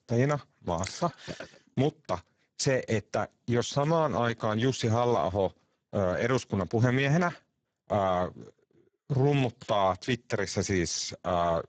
maassa. Jää. Mutta se, että jos samaan aikaan Jussi Halla-ho eduskunnan puhemiehenä ää, rummuttaa Twitterissä siis,